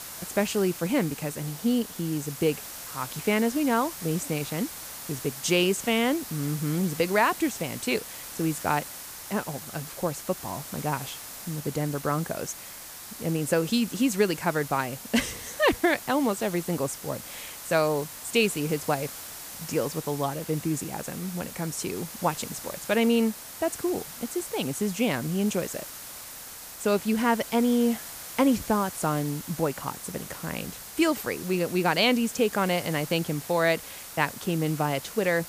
especially for him because I mean he he's a big hockey fan as we know, Leafs Nation. He's a big Jays fan. Mm-hmm. He's a big Raptors fan too. So he's got oh of course football. My gosh, and with the Denver Broncos. I mean, so he he's really covered by almost every single sport. So Stacy, his wife. Deals with a lot of enthusiasm when it comes to watching sports, but I mean that's cool. It's his thing. It's his jam. He enjoys it. So if you have any any thoughts on boycotts of any kind, feel free. We we got Andy's take on it, and I thank him for it that came in via Twitter.